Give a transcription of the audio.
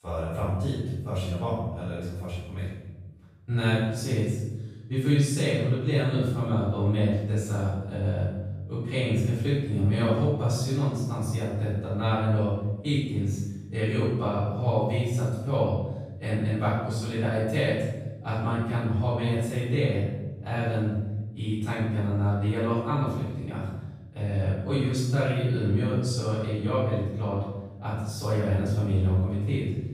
en framtid för sina barn eller liksom för sin familj. Nej, precis. Vi får ju se hur det blir nu framöver med dessa eh ukrainska flyktingar, men jag hoppas ju någonstans i allt detta när ändå hittills Europa har visat på en, en vacker solidaritet, att man kan ha med sig det även i tankarna när det gäller andra flyktingar. Eh, och just här i Umeå så är jag väldigt glad att Zoia och hennes familj har kommit hit.